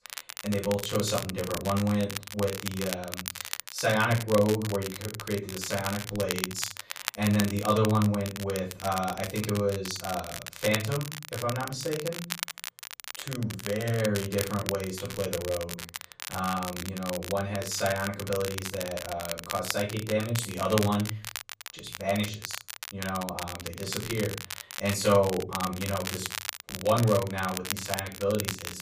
and they both chose something different one went with the um, psionic rogue where you could create the psionic blades and then the other one went with uh, i think it was uh, phantom if i'm not mistaken two very different ways to play the rogue um, you know one has psionic abilities that uh, cause psychic damage the other one just vanishes you know um, they disappear and so um, you know this one rogue now with these psionic abilities is